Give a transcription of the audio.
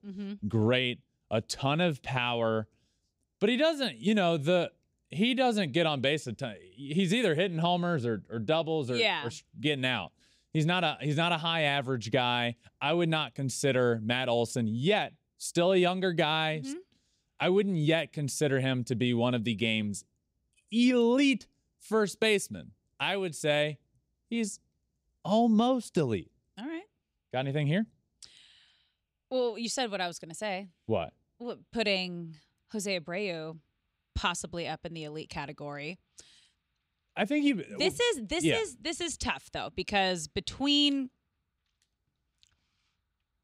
great, a ton of power, but he doesn't, you know, the he doesn't get on base a ton. He's either hitting homers or, or doubles or, yeah. or getting out. He's not a he's not a high average guy. I would not consider Matt Olson yet. Still a younger guy, mm-hmm. I wouldn't yet consider him to be one of the game's elite first basemen. I would say he's almost elite all right got anything here well you said what i was gonna say what well, putting jose abreu possibly up in the elite category i think he this w- is this yeah. is this is tough though because between mm,